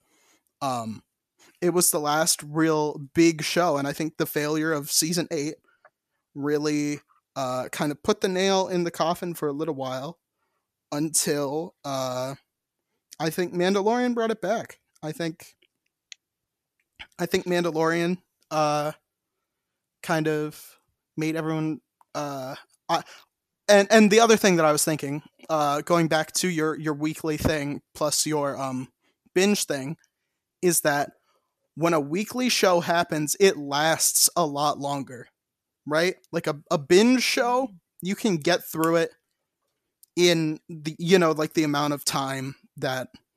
um it was the last real big show and I think the failure of season 8 really uh kind of put the nail in the coffin for a little while until uh I think Mandalorian brought it back. I think I think Mandalorian uh kind of made everyone uh, I, and and the other thing that i was thinking uh, going back to your, your weekly thing plus your um binge thing is that when a weekly show happens it lasts a lot longer right like a, a binge show you can get through it in the you know like the amount of time that